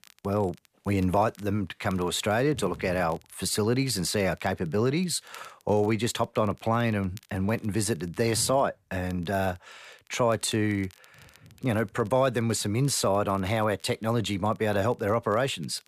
well we invite them to come to Australia to look at our facilities and see our capabilities, or we just hopped on a plane and, and went and visited their site and uh, try to, you know, provide them with some insight on how our technology might be able to help their operations.